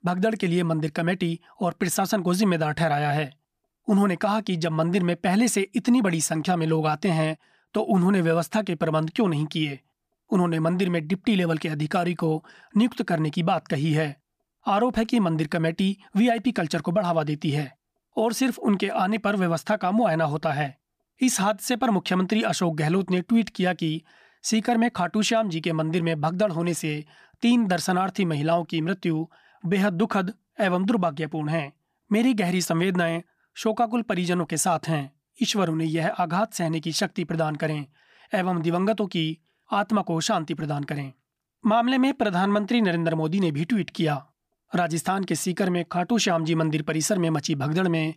भगदड़ के लिए मंदिर कमेटी और प्रशासन को जिम्मेदार ठहराया है उन्होंने कहा कि जब मंदिर में पहले से इतनी बड़ी संख्या में लोग आते हैं तो उन्होंने व्यवस्था के प्रबंध क्यों नहीं किए उन्होंने मंदिर में डिप्टी लेवल के अधिकारी को नियुक्त करने की बात कही है आरोप है कि मंदिर कमेटी वीआईपी कल्चर को बढ़ावा देती है और सिर्फ उनके आने पर व्यवस्था का मुआयना होता है इस हादसे पर मुख्यमंत्री अशोक गहलोत ने ट्वीट किया कि सीकर में खाटू श्याम जी के मंदिर में भगदड़ होने से तीन दर्शनार्थी महिलाओं की मृत्यु बेहद दुखद एवं दुर्भाग्यपूर्ण है मेरी गहरी संवेदनाएं शोकाकुल परिजनों के साथ हैं ईश्वर उन्हें यह आघात सहने की शक्ति प्रदान करें एवं दिवंगतों की आत्मा को शांति प्रदान करें मामले में प्रधानमंत्री नरेंद्र मोदी ने भी ट्वीट किया राजस्थान के सीकर में खाटू श्याम जी मंदिर परिसर में मची भगदड़ में